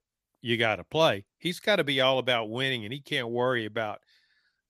you got to play. He's got to be all about winning and he can't worry about